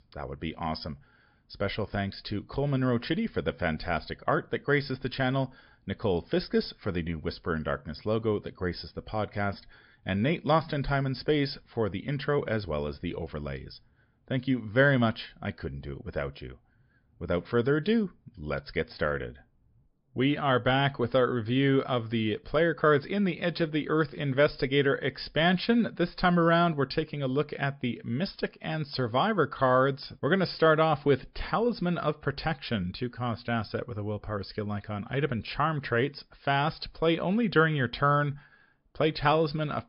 That would be awesome. Special thanks to Cole Monroe Chitty for the fantastic art that graces the channel, Nicole Fiscus for the new Whisper in Darkness logo that graces the podcast. And Nate Lost in Time and Space for the intro as well as the overlays. Thank you very much. I couldn't do it without you. Without further ado, let's get started. We are back with our review of the player cards in the Edge of the Earth Investigator expansion. This time around, we're taking a look at the Mystic and Survivor cards. We're going to start off with Talisman of Protection, two cost asset with a willpower skill icon, like an item, and charm traits. Fast, play only during your turn. Play talisman of